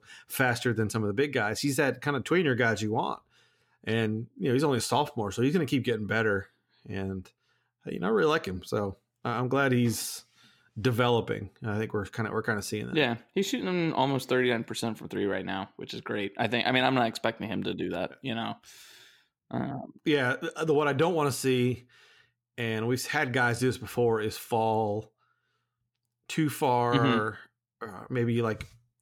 faster than some of the big guys. He's that kind of tweener guys you want. And you know, he's only a sophomore, so he's going to keep getting better. And you know, I really like him. So, I'm glad he's Developing, I think we're kind of we're kind of seeing that. Yeah, he's shooting almost thirty nine percent from three right now, which is great. I think. I mean, I'm not expecting him to do that. You know. Um. Yeah, the, the what I don't want to see, and we've had guys do this before, is fall too far. Mm-hmm. Uh, maybe like